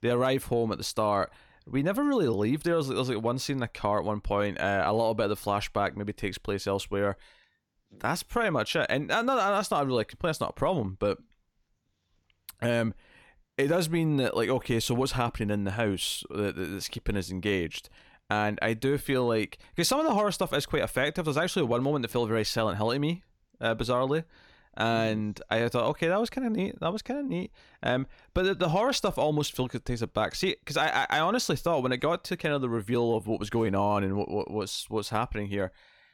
they arrive home at the start we never really leave there. there's, there's like one scene in the car at one point uh, a little bit of the flashback maybe takes place elsewhere that's pretty much it and, and that's not really a complaint that's not a problem but um it does mean that like okay so what's happening in the house that, that, that's keeping us engaged and i do feel like because some of the horror stuff is quite effective there's actually one moment that felt very Silent Hill to me uh, bizarrely, and I thought, okay, that was kind of neat. That was kind of neat. Um, but the, the horror stuff almost felt like it takes a backseat because I, I, I honestly thought when it got to kind of the reveal of what was going on and what, what what's what's happening here,